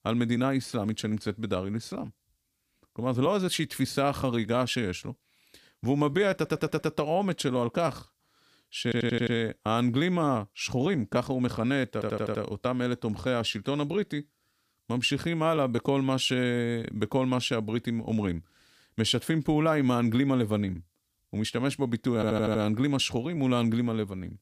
על מדינה איסלאמית שנמצאת בדארי אליסלאם. כלומר, זו לא איזושהי תפיסה חריגה שיש לו. והוא מביע את התרעומת שלו על כך שהאנגלים השחורים, ככה הוא מכנה את אותם אלה תומכי השלטון הבריטי, ממשיכים הלאה בכל מה, ש... בכל מה שהבריטים אומרים. משתפים פעולה עם האנגלים הלבנים. הוא משתמש בביטוי האנגלים השחורים מול האנגלים הלבנים.